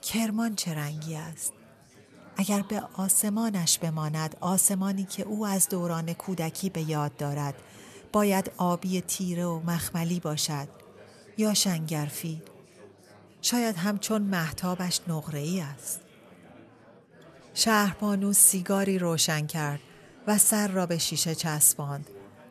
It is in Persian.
کرمان چه رنگی است؟ اگر به آسمانش بماند آسمانی که او از دوران کودکی به یاد دارد باید آبی تیره و مخملی باشد یا شنگرفی شاید همچون محتابش نقره ای است شهربانو سیگاری روشن کرد و سر را به شیشه چسباند